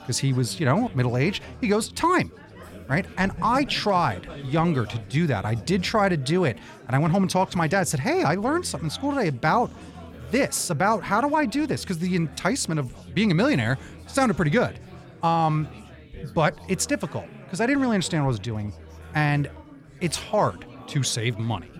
he was you know middle age he goes time right and i tried younger to do that i did try to do it and i went home and talked to my dad I said hey i learned something in school today about this about how do i do this because the enticement of being a millionaire sounded pretty good um, but it's difficult because i didn't really understand what i was doing and it's hard to save money,